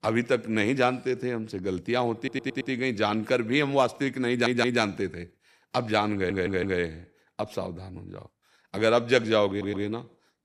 अभी तक नहीं जानते थे हमसे गलतियां होती गई जानकर भी हम वास्तविक नहीं जानते थे अब जान गए हैं अब सावधान हो जाओ अगर अब जग जाओगे ना